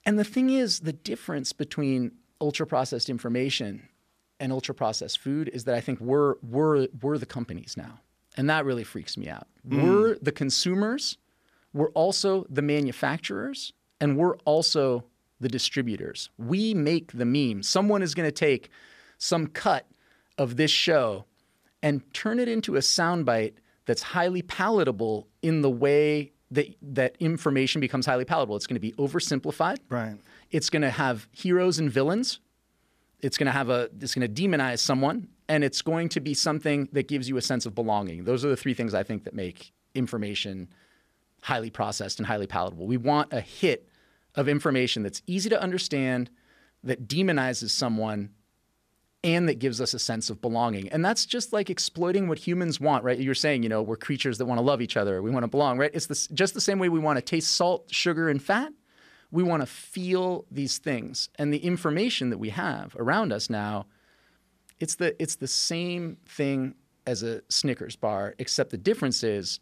And the thing is, the difference between ultra processed information and ultra processed food is that I think we're, we're, we're the companies now. And that really freaks me out. Mm. We're the consumers, we're also the manufacturers, and we're also. The distributors. We make the meme. Someone is going to take some cut of this show and turn it into a soundbite that's highly palatable in the way that, that information becomes highly palatable. It's going to be oversimplified. Brian. It's going to have heroes and villains. It's going to demonize someone. And it's going to be something that gives you a sense of belonging. Those are the three things I think that make information highly processed and highly palatable. We want a hit of information that's easy to understand that demonizes someone and that gives us a sense of belonging. And that's just like exploiting what humans want, right? You're saying, you know, we're creatures that want to love each other. We want to belong, right? It's this, just the same way we want to taste salt, sugar, and fat. We want to feel these things. And the information that we have around us now, it's the it's the same thing as a Snickers bar, except the difference is